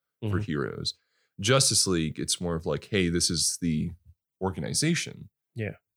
for heroes. Justice League, it's more of like, hey, this is the organization. Yeah,